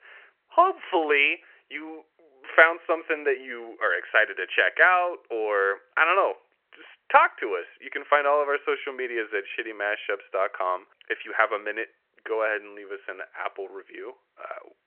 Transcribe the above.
Hopefully, you found something that you are excited to check out, or I don't know just talk to us. You can find all of our social medias at shittymashups.com. If you have a minute, go ahead and leave us an Apple review. Uh,